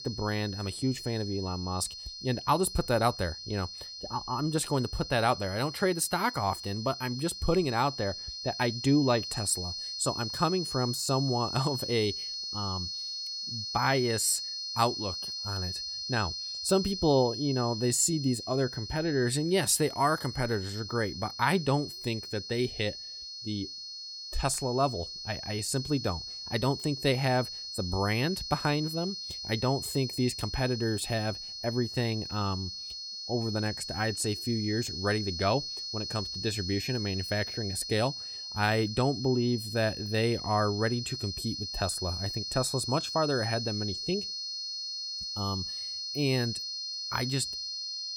the brand. I'm a huge fan of Elon Musk. And I'll just put that out there. You know, I'm just going to put that out there. I don't trade the stock often, but I'm just putting it out there that I do like Tesla. So I'm coming from somewhat of a, um, bias outlook on it. Now, some people, you know, they see these other competitors, and yes, they are competitors are great, but I don't think that they hit the Tesla level. I, I simply don't. I don't think they have the brand behind them. I don't think these competitors have everything um over the next, I'd say, few years, ready to go when it comes to distribution and manufacturing at scale. I don't believe that they are ready to compete with Tesla. I think Tesla's much farther ahead than many think. Um, and I just,